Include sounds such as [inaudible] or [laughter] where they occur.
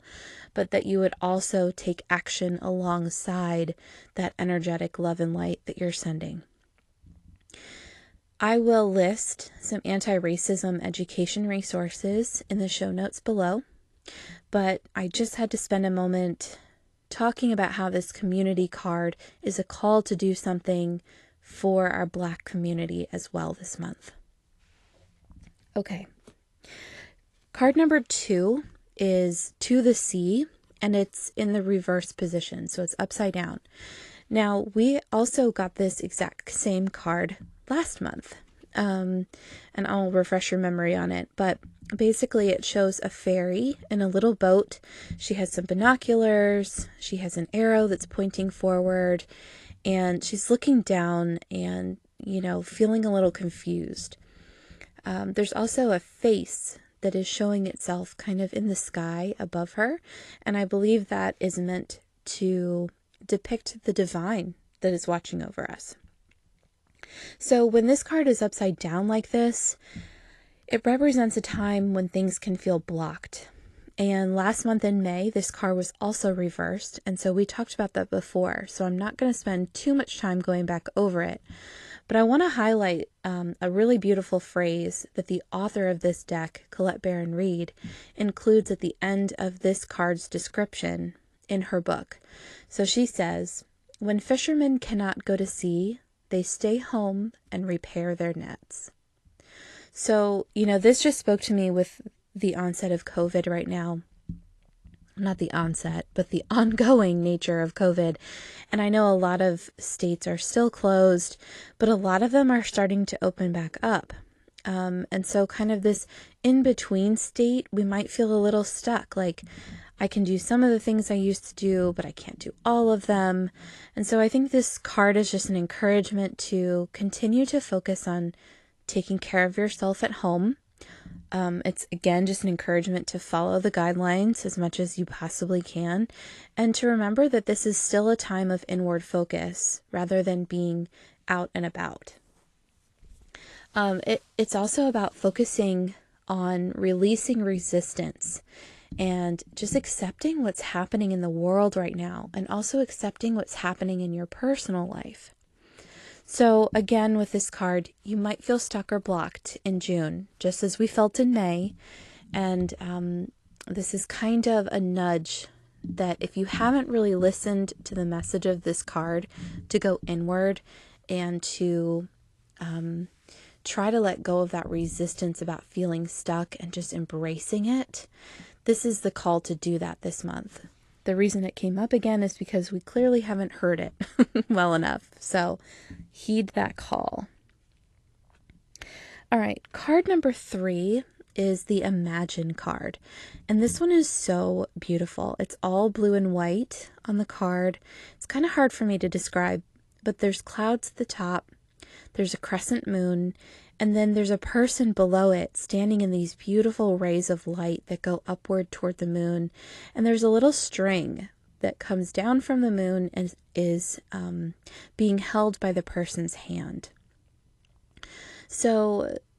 but that you would also take action alongside that energetic love and light that you're sending. I will list some anti-racism education resources in the show notes below but I just had to spend a moment talking about how this community card is a call to do something for our black community as well this month. Okay. Card number 2 is to the C and it's in the reverse position so it's upside down. Now, we also got this exact same card. Last month, um, and I'll refresh your memory on it. But basically, it shows a fairy in a little boat. She has some binoculars, she has an arrow that's pointing forward, and she's looking down and, you know, feeling a little confused. Um, there's also a face that is showing itself kind of in the sky above her, and I believe that is meant to depict the divine that is watching over us. So, when this card is upside down like this, it represents a time when things can feel blocked. And last month in May, this card was also reversed. And so we talked about that before. So, I'm not going to spend too much time going back over it. But I want to highlight um, a really beautiful phrase that the author of this deck, Colette Baron Reed, includes at the end of this card's description in her book. So she says, When fishermen cannot go to sea, they stay home and repair their nets so you know this just spoke to me with the onset of covid right now not the onset but the ongoing nature of covid and i know a lot of states are still closed but a lot of them are starting to open back up um, and so kind of this in between state we might feel a little stuck like I can do some of the things I used to do, but I can't do all of them. And so I think this card is just an encouragement to continue to focus on taking care of yourself at home. Um, it's again just an encouragement to follow the guidelines as much as you possibly can. And to remember that this is still a time of inward focus rather than being out and about. Um, it, it's also about focusing on releasing resistance. And just accepting what's happening in the world right now, and also accepting what's happening in your personal life. So, again, with this card, you might feel stuck or blocked in June, just as we felt in May. And um, this is kind of a nudge that if you haven't really listened to the message of this card, to go inward and to um, try to let go of that resistance about feeling stuck and just embracing it. This is the call to do that this month. The reason it came up again is because we clearly haven't heard it [laughs] well enough. So heed that call. All right, card number three is the Imagine card. And this one is so beautiful. It's all blue and white on the card. It's kind of hard for me to describe, but there's clouds at the top, there's a crescent moon and then there's a person below it standing in these beautiful rays of light that go upward toward the moon and there's a little string that comes down from the moon and is um, being held by the person's hand so